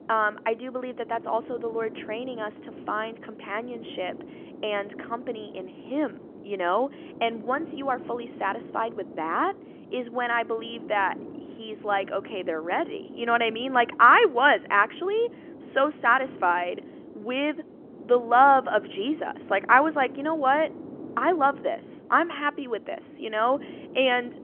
um, i do believe that that's also the lord training us to find companionship and company in him you know? And once you are fully satisfied with that, is when I believe that he's like, okay, they're ready. You know what I mean? Like, I was actually so satisfied with the love of Jesus. Like, I was like, you know what? I love this. I'm happy with this, you know? And